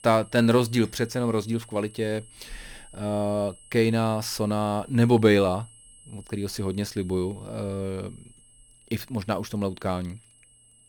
ta, ten rozdíl, přece jenom rozdíl v kvalitě uh, Keina, Kejna, Sona nebo Bejla, od kterého si hodně slibuju, uh, i v, možná už v tomhle utkání,